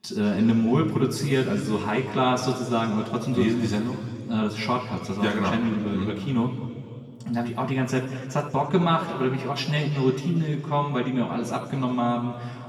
äh, Endemol produziert, also so High Class sozusagen, aber trotzdem. Wie so, ist denn die Sendung? Äh, das ist Shortcuts, das war ja, so ein genau. Channel über, mhm. über Kino und da habe ich auch die ganze Zeit es hat Bock gemacht aber da bin ich auch schnell in eine Routine gekommen weil die mir auch alles abgenommen haben